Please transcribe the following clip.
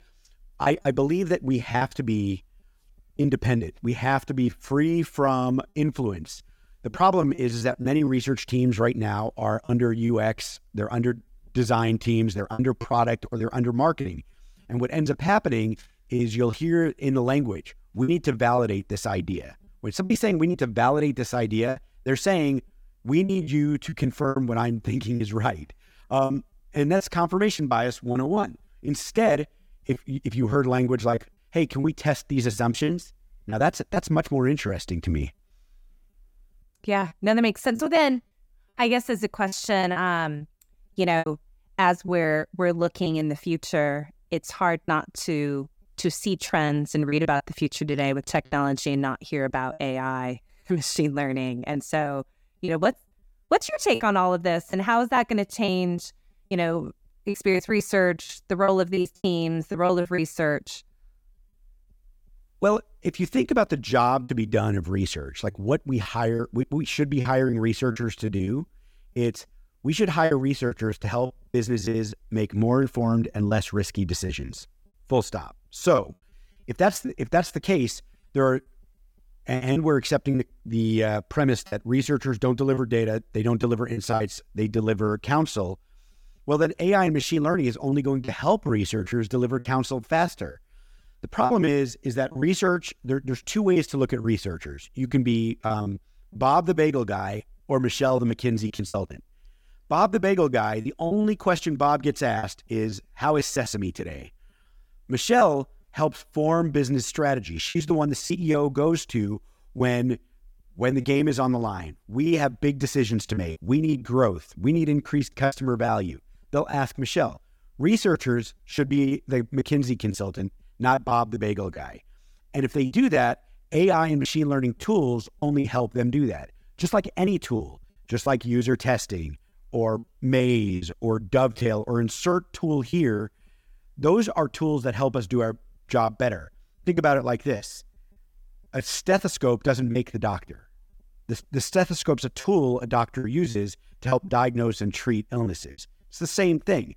I, I believe that we have to be independent. We have to be free from influence. The problem is, is that many research teams right now are under UX, they're under design teams, they're under product, or they're under marketing. And what ends up happening is you'll hear in the language, we need to validate this idea. When somebody's saying, we need to validate this idea, they're saying, we need you to confirm what I'm thinking is right. Um, and that's confirmation bias 101. Instead, if, if you heard language like, hey, can we test these assumptions? Now that's, that's much more interesting to me yeah no that makes sense so then i guess as a question um you know as we're we're looking in the future it's hard not to to see trends and read about the future today with technology and not hear about ai machine learning and so you know what's what's your take on all of this and how is that going to change you know experience research the role of these teams the role of research well, if you think about the job to be done of research, like what we hire, we, we should be hiring researchers to do. It's we should hire researchers to help businesses make more informed and less risky decisions. Full stop. So, if that's the, if that's the case, there are, and, and we're accepting the, the uh, premise that researchers don't deliver data, they don't deliver insights, they deliver counsel. Well, then AI and machine learning is only going to help researchers deliver counsel faster. The problem is is that research there, there's two ways to look at researchers. You can be um, Bob the Bagel guy or Michelle the McKinsey consultant. Bob the Bagel guy, the only question Bob gets asked is, "How is Sesame today?" Michelle helps form business strategy. She's the one the CEO goes to when, when the game is on the line. We have big decisions to make. We need growth. We need increased customer value. They'll ask Michelle. Researchers should be the McKinsey consultant. Not Bob the bagel guy. And if they do that, AI and machine learning tools only help them do that. Just like any tool, just like user testing or maze or dovetail or insert tool here, those are tools that help us do our job better. Think about it like this a stethoscope doesn't make the doctor. The stethoscope's a tool a doctor uses to help diagnose and treat illnesses. It's the same thing.